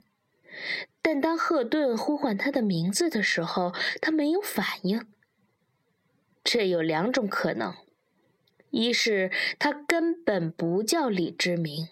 但当赫顿呼唤他的名字的时候，他没有反应。这有两种可能：一是他根本不叫李之明